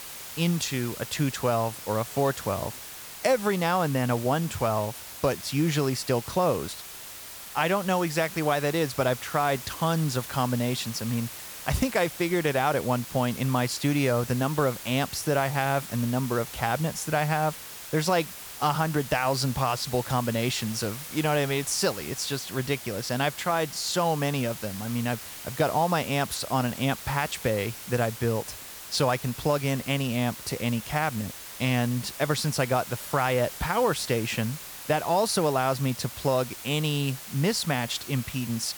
Into a 212 or a 412. Every now and then a 112, but it's usually still closed. I don't know exactly why that is, but I've tried tons of combinations. I mean, I think I figured it out at one point in my studio the number of amps that I have and the number of cabinets that I have, there's like, 100000 possible combinations of you know what i mean it's silly it's just ridiculous and i've tried so many of them i mean i've I've got all my amps on an amp patch bay that i built so i can plug in any amp to any cabinet and ever since i got the fryette power station that also allows me to plug any mismatched impedance